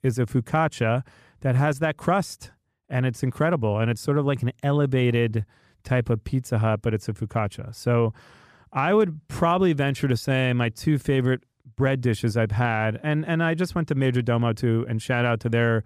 is a focaccia that has that crust. And it's incredible. And it's sort of like an elevated type of Pizza Hut, but it's a focaccia. So I would probably venture to say my two favorite bread dishes I've had, and and I just went to Major Domo too, and shout out to their